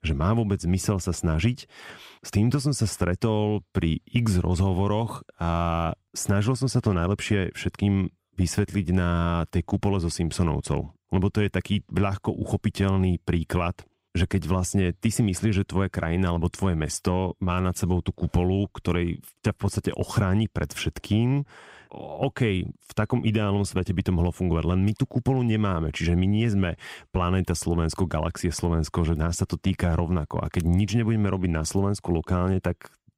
že má vôbec zmysel sa snažiť. S týmto som sa stretol pri x rozhovoroch a snažil som sa to najlepšie všetkým vysvetliť na tej kupole so Simpsonovcov. Lebo to je taký ľahko uchopiteľný príklad, že keď vlastne ty si myslíš, že tvoja krajina alebo tvoje mesto má nad sebou tú kupolu, ktorej ťa v podstate ochráni pred všetkým, OK, v takom ideálnom svete by to mohlo fungovať, len my tú kupolu nemáme, čiže my nie sme planéta Slovensko, galaxie Slovensko, že nás sa to týka rovnako a keď nič nebudeme robiť na Slovensku lokálne, tak